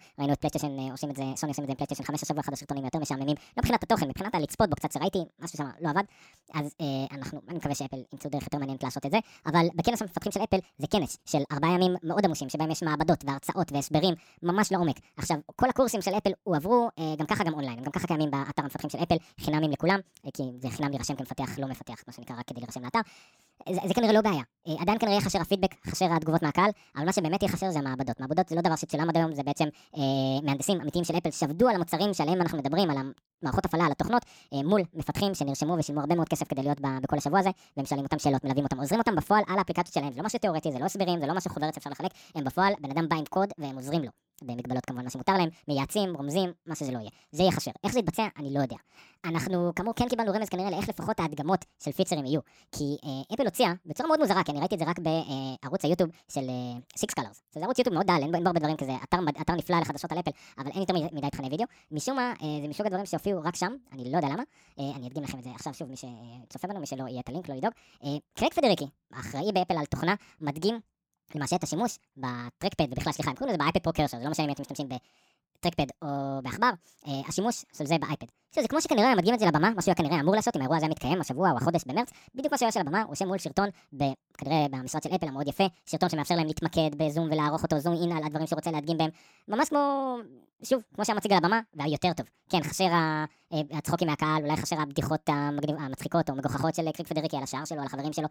ראינו את פלייסטיישן עושים את זה, סוני עושים את זה עם פלייסטיישן 5 השבוע, אחד השרטונים יותר משעממים. לא מבחינת התוכן, מבחינת הלצפות בו קצת שראיתי, משהו שם לא עב� אז uh, אנחנו, אני מקווה שאפל ימצאו דרך יותר מעניינת לעשות את זה, אבל בכנס המפתחים של אפל, זה כנס של ארבעה ימים מאוד עמושים, שבהם יש מעבדות והרצאות והסברים ממש לעומק. עכשיו, כל הקורסים של אפל הועברו, uh, גם ככה גם אונליין, הם גם ככה קיימים באתר המפתחים של אפל, חינמים לכולם, כי זה חינם להירשם כמפתח לא מפתח, מה שנקרא, רק כדי להירשם לאתר. זה, זה כנראה לא בעיה. עדיין כנראה יהיה חשב הפידבק, חשר התגובות מהקהל, אבל מה שבאמת יהיה חשב זה המעבדות. מעבדות זה לא דבר שצולם עד היום, זה בעצם אה, מהנדסים אמיתיים של אפל שעבדו על המוצרים שעליהם אנחנו מדברים, על המערכות הפעלה, על התוכנות, אה, מול מפתחים שנרשמו ושילמו הרבה מאוד כסף כדי להיות ב- בכל השבוע הזה, והם שואלים אותם שאלות, מלווים אותם, עוזרים אותם בפועל על האפליקציות שלהם. זה לא משהו תיאורטי, זה לא הסברים, זה לא משהו חוברת שאפשר לחלק, במגבלות כמובן מה שמותר להם, מייעצים, רומזים, מה שזה לא יהיה. זה יהיה חסר. איך זה יתבצע? אני לא יודע. אנחנו כאמור כן קיבלנו רמז כנראה לאיך לפחות ההדגמות של פיצרים יהיו. כי אה, אפל הוציאה בצורה מאוד מוזרה, כי אני ראיתי את זה רק בערוץ היוטיוב של אה, Six Colors, זה ערוץ יוטיוב מאוד דל אין בו אין בו הרבה דברים כזה אתר אתר נפלא לחדשות על אפל אבל אין יותר מדי תכני וידאו משום מה זה משוג הדברים שהופיעו רק שם אני לא יודע למה. אני אדגים לכם את זה עכשיו שוב מי שצופה בנו מי שלא יהיה את הלינק לא ידאוג. קרק פדריקי האחראי באפל על תוכנה מדגים למעשה את השימוש בטרק פד ובכלל סליחה הם קוראים לזה ב-iPad Pro Cursor זה לא משנה אם אתם משתמשים ב... טרקפד או בעכבר השימוש של זה באייפד. זה כמו שכנראה היה מדגים את זה לבמה מה שהוא היה כנראה אמור לעשות אם האירוע הזה היה מתקיים השבוע או החודש במרץ. בדיוק מה שהיה של הבמה הוא יושב מול שרטון כנראה במשרד של אפל המאוד יפה שרטון שמאפשר להם להתמקד בזום ולערוך אותו זום אין על הדברים שהוא רוצה להדגים בהם. ממש כמו שוב כמו שהיה מציג על הבמה והיותר טוב כן חשר. ה... הצחוקים מהקהל, אולי חשר הבדיחות המגניב, המצחיקות או מגוחכות של קריק פדריקי על השער שלו, על החברים שלו.